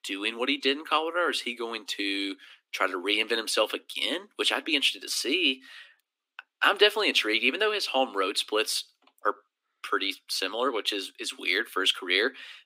doing what he did in colorado or is he going to try to reinvent himself again which i'd be interested to see i'm definitely intrigued even though his home road splits are pretty similar which is, is weird for his career